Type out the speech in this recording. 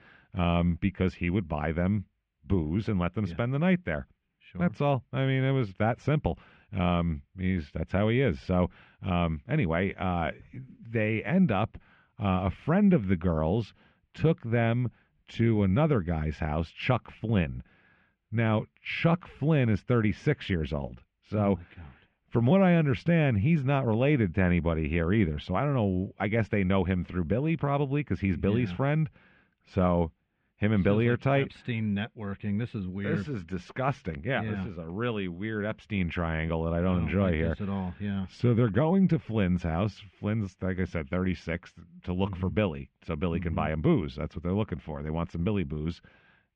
um, because he would buy them booze and let them yeah. spend the night there. Sure. That's all. I mean, it was that simple. Um, he's, that's how he is. So, um, anyway, uh, they end up, uh, a friend of the girls took them to another guy's house, Chuck Flynn. Now Chuck Flynn is 36 years old. So, oh from what I understand, he's not related to anybody here either. So I don't know. I guess they know him through Billy, probably because he's Billy's yeah. friend. So him and this Billy are type. Epstein networking. This is weird. This is disgusting. Yeah, yeah, this is a really weird Epstein triangle that I don't oh, enjoy here at all. Yeah. So they're going to Flynn's house. Flynn's, like I said, 36 to look mm-hmm. for Billy. So Billy can mm-hmm. buy him booze. That's what they're looking for. They want some Billy booze.